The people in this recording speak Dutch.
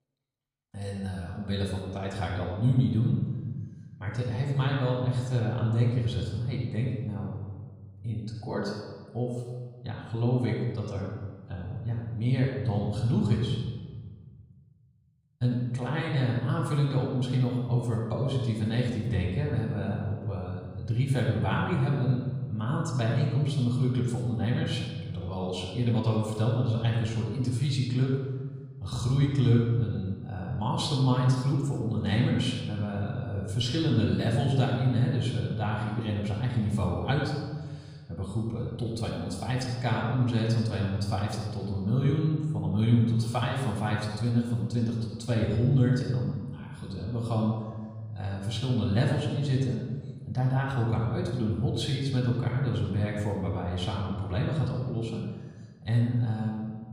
En uh, omwille van de tijd ga ik dat nu niet doen. Maar het heeft mij wel echt uh, aan denken gezet: van, hey, denk ik nou in tekort? Of ja, geloof ik dat er uh, ja, meer dan genoeg is? Een kleine aanvulling daarop, misschien nog over positief en negatief denken. We hebben op uh, 3 februari hebben we een maand bijeenkomst van de groeiclub voor ondernemers. Ik heb er wel eens eerder wat over verteld, maar dat is eigenlijk een soort intervisieclub, een groeiclub. Een uh, mastermind groep voor ondernemers. En we hebben uh, verschillende levels daarin. Hè, dus we dagen iedereen op zijn eigen niveau uit we hebben groepen tot 250 k omzet van 250 tot een miljoen van een miljoen tot vijf van vijf tot twintig van twintig tot tweehonderd. en dan nou ja, goed hè, we gewoon uh, verschillende levels in zitten en daar dagen we elkaar uit we doen hot seats met elkaar dat is een werkvorm waarbij je samen problemen gaat oplossen en um,